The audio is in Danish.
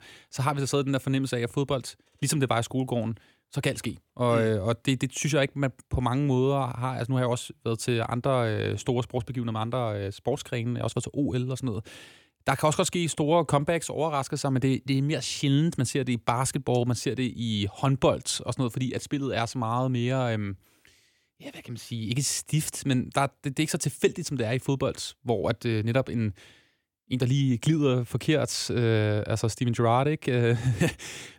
så har vi så siddet den der fornemmelse af, at fodbold, ligesom det var i skolegården, så kan alt ske. Og, øh, og det, det synes jeg ikke, man på mange måder har. Altså nu har jeg også været til andre øh, store sportsbegivenheder, med andre øh, sportsgrene, jeg har også været til OL og sådan noget. Der kan også godt ske store comebacks og overraske sig, men det, det er mere sjældent. Man ser det i basketball, man ser det i håndbold og sådan noget, fordi at spillet er så meget mere... Øhm, ja, hvad kan man sige? Ikke stift, men der, det, det er ikke så tilfældigt, som det er i fodbold, hvor at, øh, netop en, en, der lige glider forkert, øh, altså Steven Gerrard, øh, ja. øh,